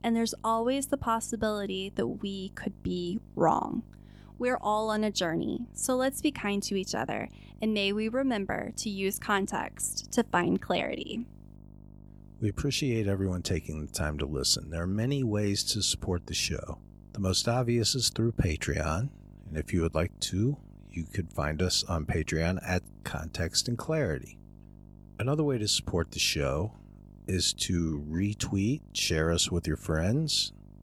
And there's always the possibility that we could be wrong. We're all on a journey. So, let's be kind to each other. And may we remember to use context to find clarity. We appreciate everyone taking the time to listen. There are many ways to support the show. The most obvious is through Patreon. And if you would like to, you could find us on Patreon at Context and Clarity. Another way to support the show is to retweet, share us with your friends,